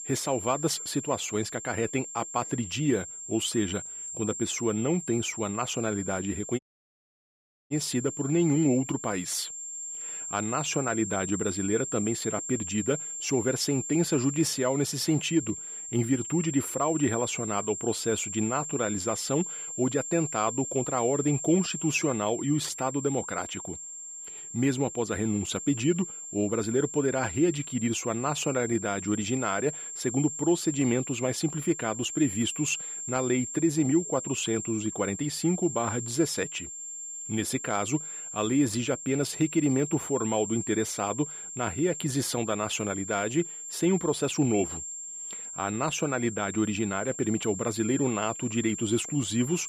ressalvadas situações que acarretem a patridia, ou seja, quando a pessoa não tem sua nacionalidade reconhecida por nenhum outro país. A nacionalidade brasileira também será perdida se houver sentença judicial nesse sentido, em virtude de fraude relacionada ao processo de naturalização ou de atentado contra a ordem constitucional e o Estado democrático. Mesmo após a renúncia pedido, o brasileiro poderá readquirir sua nacionalidade originária segundo procedimentos mais simplificados previstos na Lei 13.445/17. Nesse caso, a lei exige apenas requerimento formal do interessado na reaquisição da nacionalidade, sem um processo novo. A nacionalidade originária permite ao brasileiro nato direitos exclusivos,